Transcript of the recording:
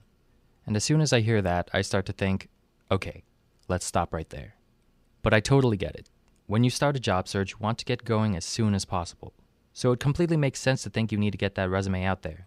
And as soon as I hear that, I start to think, Okay, let's stop right there. But I totally get it. When you start a job search, you want to get going as soon as possible. So it completely makes sense to think you need to get that resume out there.